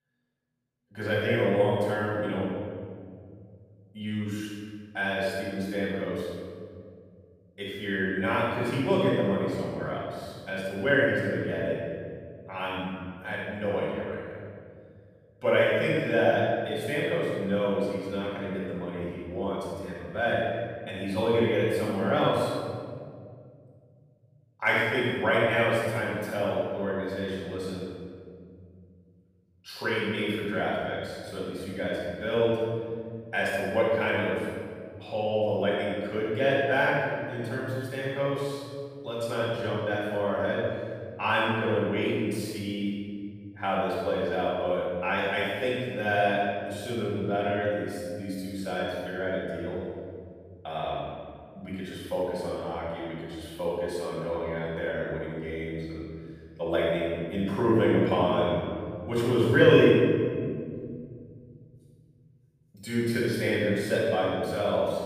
because i think in the long term you know you sh- as stephen stamkos if you're not, because he will get the money somewhere else as to where he's going to get it, I'm, I have no idea right now. But I think that if Stamkos knows he's not going to get the money he wants in Tampa Bay and he's only going to get it somewhere else, I think right now is the time to tell the organization listen, trade me for draft picks. So at least you guys could build as to what kind of whole the lightning could get back in, in terms of Stamkos. Let's not jump that far ahead. I'm gonna wait and see how this plays out, but I, I think that the sooner the better these, these two sides figure out a deal. Um, we could just focus on hockey, we could just focus on going out there and winning games, and the lightning improving upon which was really due to the standards set by themselves